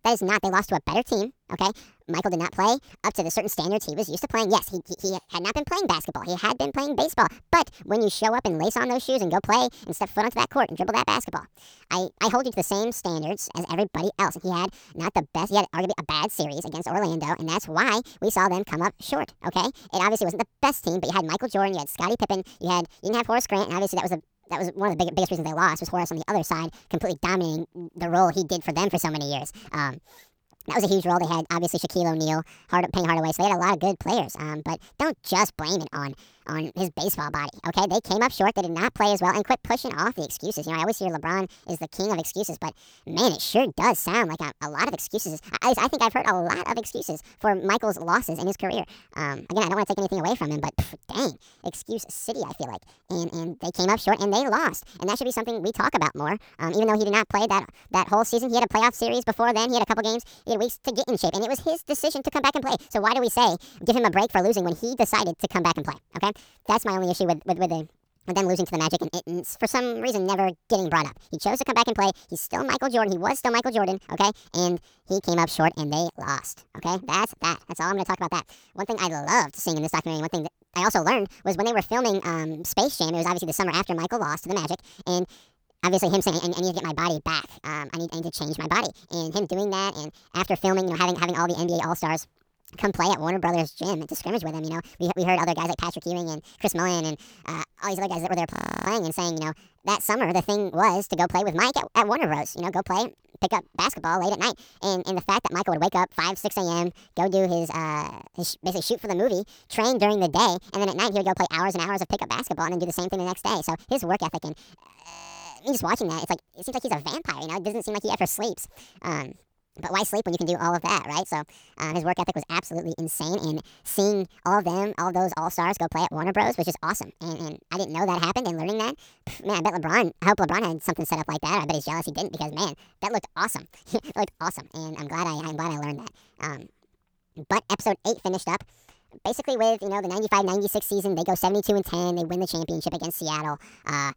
that is not they lost to a better team okay michael did not play up to the certain standards he was used to playing yes he, he he had not been playing basketball he had been playing baseball but when you show up and lace on those shoes and go play and step foot onto that court and dribble that basketball I, I hold you to the same standards as everybody else. And he had not the best. He had arguably a bad series against Orlando. And that's why we saw them come up short. Okay? It obviously wasn't the best team, but you had Michael Jordan, you had Scottie Pippen, you had you didn't have Horace Grant, and obviously that was the that was one of the big, biggest reasons they lost was horace on the other side completely dominating the role he did for them for so many years um, that was a huge role they had obviously shaquille o'neal hard, penny hardaway so they had a lot of good players um, but don't just blame it on on his baseball body. Okay. They came up short. They did not play as well and quit pushing off the excuses. You know, I always hear LeBron is the king of excuses, but man, it sure does sound like a, a lot of excuses. I, at least I think I've heard a lot of excuses for Michael's losses in his career. Um, again, I don't want to take anything away from him, but pff, dang, excuse city, I feel like. And, and they came up short and they lost and that should be something we talk about more. Um, even though he did not play that that whole season, he had a playoff series before. Then he had a couple games. He had weeks to get in shape, and it was his decision to come back and play. So why do we say give him a break for losing when he decided to come back and play? Okay, that's my only issue with with with, the, with them losing to the Magic, and it for some reason never getting brought up he chose to come back and play he's still michael jordan he was still michael jordan okay and he came up short and they lost okay that's that that's all i'm going to talk about that one thing i loved seeing in this documentary one thing that i also learned was when they were filming um, space jam it was obviously the summer after michael lost to the magic and obviously him saying I, I need to get my body back um, i need I need to change my body and him doing that and after filming you know having having all the nba all-stars come play at warner brothers gym to scrimmage with him you know we, we heard other guys like patrick ewing and chris mullen and uh, all these other guys that were there playing and saying you know that summer the thing was to go play with mike at, at warner bros you know go play pick up basketball late at night and and the fact that Michael would wake up 5 6 a.m. go do his, uh, his sh- basically shoot for the movie train during the day and then at night he would go play hours and hours of pickup basketball and then do the same thing the next day so his work ethic and uh, I mean just watching that it's like it seems like he's a vampire you know it doesn't seem like he ever sleeps um, but why sleep when you can do all of that right so um, his work ethic was absolutely insane, and seeing all of them, all of those all stars, go play at Warner Bros. was just awesome. And and I didn't know that happened, and learning that, man, I bet LeBron, I hope LeBron had something set up like that, or I bet he's jealous. He didn't because man, that looked awesome. it looked awesome, and I'm glad I I'm glad I learned that. Um, but episode eight finished up basically with you know the 95-96 season they go 72 and 10 they win the championship against seattle uh